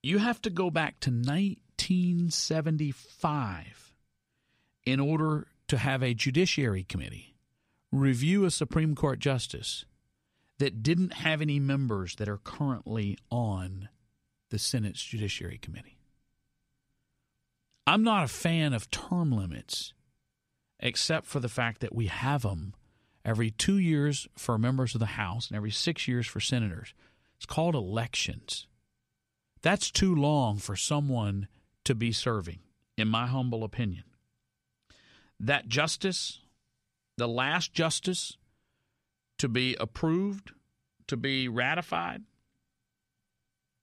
You have to go back to 1975 in order to have a judiciary committee review a Supreme Court justice that didn't have any members that are currently on the Senate's Judiciary Committee. I'm not a fan of term limits, except for the fact that we have them. Every two years for members of the House and every six years for senators. It's called elections. That's too long for someone to be serving, in my humble opinion. That justice, the last justice to be approved, to be ratified